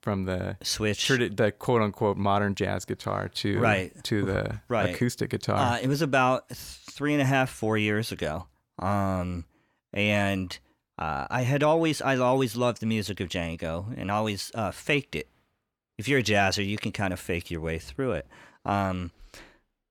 from the switch the, the quote unquote modern jazz guitar to, right. to the right. acoustic guitar? Uh, it was about three and a half four years ago. Um, and uh, I had always I always loved the music of Django and always uh, faked it. If you're a jazzer, you can kind of fake your way through it, um,